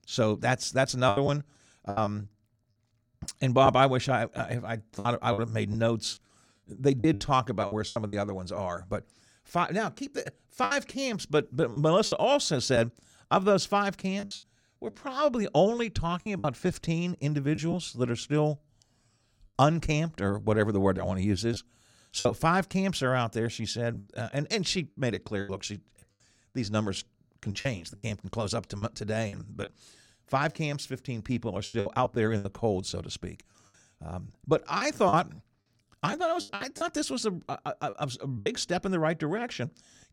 so that's that's another one. Um, and Bob, I wish I I, I thought I would have made notes. They did talk about where some of the other ones are, but five, now keep the five camps. But but Melissa also said of those five camps. We're probably only talking about 15 individuals that are still uncamped, or whatever the word I want to use is. So five camps are out there, she said, uh, and and she made it clear. Look, she, these numbers can change. The camp can close up to, today, and but five camps, 15 people are still out there in the cold, so to speak. Um, but I thought, I thought I was, I thought this was a, a a big step in the right direction.